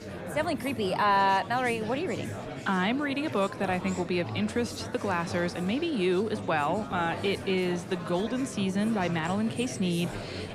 it's definitely creepy uh mallory what are you reading i'm reading a book that i think will be of interest to the glassers and maybe you as well uh it is the golden season by madeline case need